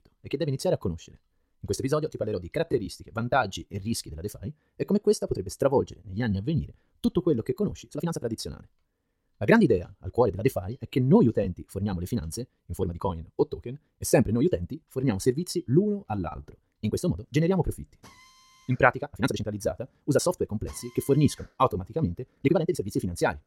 e che deve iniziare a conoscere. In questo episodio ti parlerò di caratteristiche, vantaggi e rischi della DeFi e come questa potrebbe stravolgere negli anni a venire tutto quello che conosci sulla finanza tradizionale. La grande idea al cuore della DeFi è che noi utenti forniamo le finanze in forma di coin o token e sempre noi utenti forniamo servizi l'uno all'altro e in questo modo generiamo profitti. In pratica la finanza decentralizzata usa software complessi che forniscono automaticamente l'equivalente di servizi finanziari,